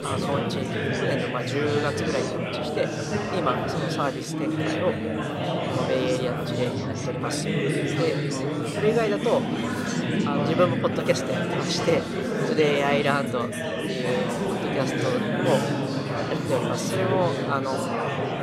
の10月ぐらいにローンチして今そのサービス展開をこののベイエリアの地で、やっております。でそれ以外だとあの、自分もポッドキャストやってまして、Today I イ・ e イランドっていうポッドキャストをやっております。それも、あの